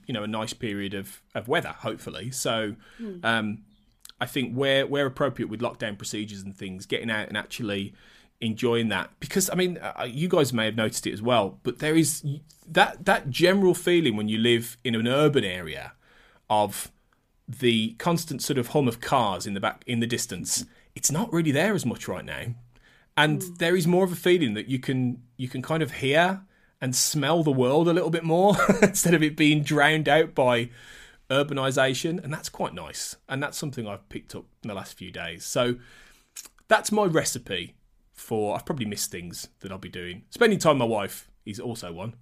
you know a nice period of of weather hopefully so um i think where where appropriate with lockdown procedures and things getting out and actually enjoying that because i mean uh, you guys may have noticed it as well but there is that that general feeling when you live in an urban area of the constant sort of hum of cars in the back in the distance it's not really there as much right now and there is more of a feeling that you can you can kind of hear and smell the world a little bit more instead of it being drowned out by urbanization and that's quite nice and that's something i've picked up in the last few days so that's my recipe for I've probably missed things that I'll be doing. Spending time with my wife is also one